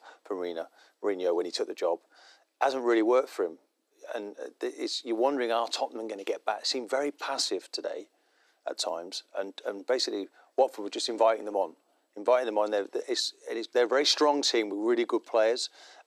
for Mourinho when he took the job. Hasn't really worked for him. And it's, you're wondering, Tottenham are Tottenham going to get back? Seemed very passive today at times. And, and basically, Watford were just inviting them on, inviting them on. They're, it's, it's, they're a very strong team with really good players.